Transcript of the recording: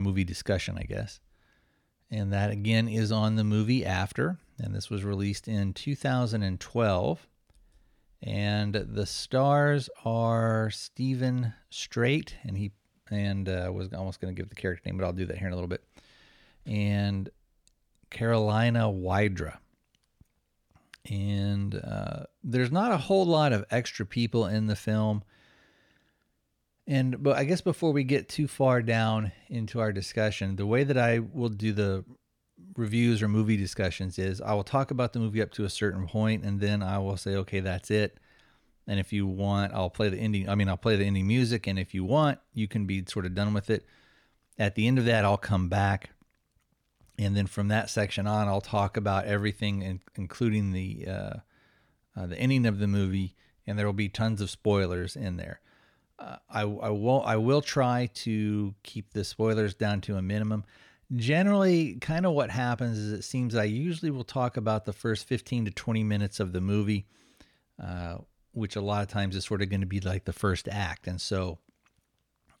movie discussion, I guess. And that again is on the movie After. And this was released in 2012. And the stars are Stephen Strait and he and uh, was almost going to give the character name, but I'll do that here in a little bit. And Carolina Wydra and uh there's not a whole lot of extra people in the film. And but I guess before we get too far down into our discussion, the way that I will do the reviews or movie discussions is I will talk about the movie up to a certain point and then I will say, okay, that's it. And if you want, I'll play the ending. I mean, I'll play the ending music, and if you want, you can be sort of done with it. At the end of that, I'll come back. And then from that section on, I'll talk about everything, in, including the uh, uh, the ending of the movie. And there will be tons of spoilers in there. Uh, I, I won't. I will try to keep the spoilers down to a minimum. Generally, kind of what happens is it seems I usually will talk about the first fifteen to twenty minutes of the movie, uh, which a lot of times is sort of going to be like the first act. And so,